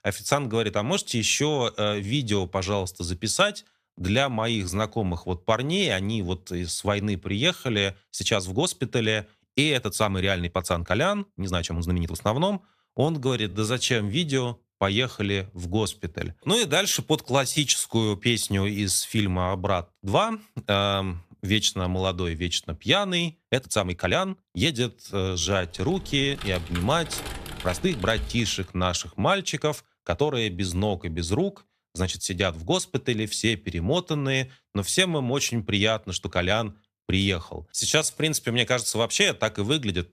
официант говорит: а можете еще э, видео, пожалуйста, записать для моих знакомых вот парней, они вот с войны приехали сейчас в госпитале, и этот самый реальный пацан Колян, не знаю, чем он знаменит в основном. Он говорит, да зачем видео, поехали в госпиталь. Ну и дальше под классическую песню из фильма «Брат-2», э, «Вечно молодой, вечно пьяный», этот самый Колян едет э, сжать руки и обнимать простых братишек наших мальчиков, которые без ног и без рук, значит, сидят в госпитале, все перемотанные, но всем им очень приятно, что Колян приехал. Сейчас, в принципе, мне кажется, вообще так и выглядит